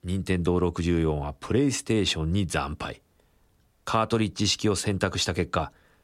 任天堂64はプレイステーションに惨敗。カートリッジ式を選択した結果